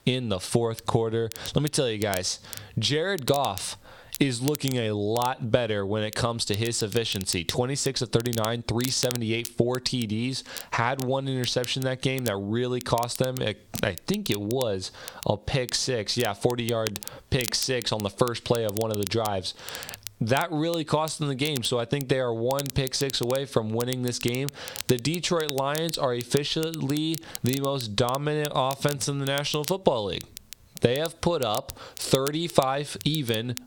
in the fourth quarter. Let me tell you guys, Jared Goff. Is looking a lot better when it comes to his efficiency. 26 of 39, 378, four TDs. Had one interception that game that really cost them. A, I think it was a pick six. Yeah, 40 yard pick six on the first play of one of the drives. That really cost them the game. So I think they are one pick six away from winning this game. The Detroit Lions are officially the most dominant offense in the National Football League. They have put up 35 even.